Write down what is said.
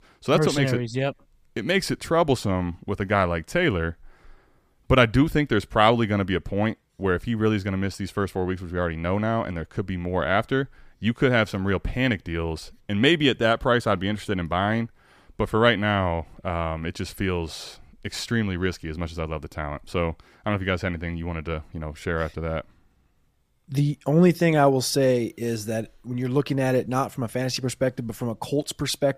So that's First what makes series, it, yep. it makes it troublesome with a guy like Taylor but I do think there's probably going to be a point where if he really is going to miss these first four weeks, which we already know now, and there could be more after, you could have some real panic deals, and maybe at that price I'd be interested in buying. But for right now, um, it just feels extremely risky. As much as I love the talent, so I don't know if you guys had anything you wanted to you know share after that. The only thing I will say is that when you're looking at it not from a fantasy perspective but from a Colts